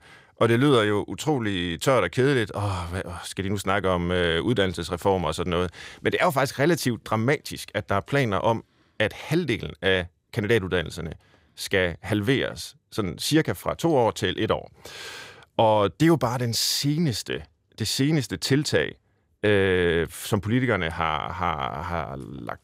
Og det lyder jo utrolig tørt og kedeligt. hvad, skal de nu snakke om uddannelsesreformer og sådan noget? Men det er jo faktisk relativt dramatisk, at der er planer om, at halvdelen af kandidatuddannelserne skal halveres. Sådan cirka fra to år til et år. Og det er jo bare den seneste, det seneste tiltag, øh, som politikerne har, har, har